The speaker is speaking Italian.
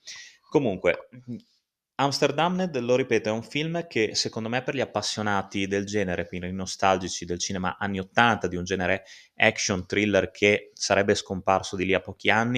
Comunque, Amsterdamned, lo ripeto, è un film che secondo me per gli appassionati del genere, quindi i nostalgici del cinema anni 80, di un genere action thriller che sarebbe scomparso di lì a pochi